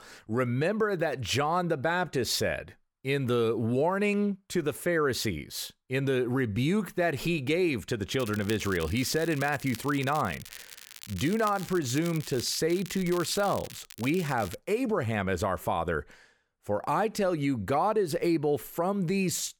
Remember that John the Baptist said, in the warning to the Pharisees, in the rebuke that he gave to the children of Israel, he said in Matthew 3 9, Do not presume to say to yourselves, We have Abraham as our father, for I tell you, God is able from these